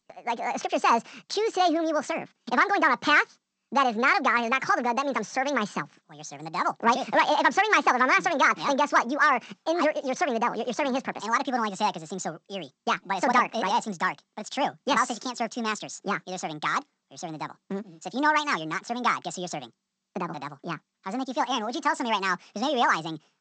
Like uh, Scripture says, choose today whom you will serve. If I'm going down a path that is not of God, is not called of God, that means I'm serving myself. Well, you're serving the devil, right? The right. If I'm serving myself, if I'm not serving God, yeah. then guess what? You are in. Der- I, you're serving the devil. You're, you're serving his purpose. And a lot of people don't like to say that because it seems so eerie. Yeah, but it's so dark, the, it, right? Yeah, it seems dark, but it's true. Yeah, Bible says you can't serve two masters. Yeah, either serving God or you're serving the devil. Mm-hmm. So if you know right now you're not serving God, guess who you're serving? The devil. The devil. Yeah. How does it make you feel, Aaron? What would you tell somebody right now who's maybe realizing,